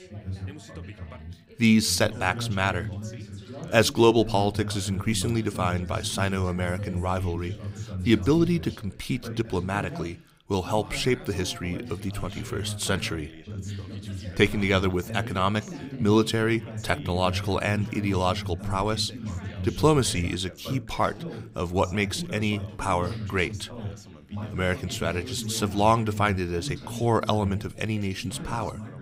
These setbacks matter. As global politics is increasingly defined by Sino American rivalry, the ability to compete diplomatically will help shape the history of the 21st century. Taken together with economic, military, technological, and ideological prowess, diplomacy is a key part of what makes any power great. American strategists have long defined it as a core element of any nation's power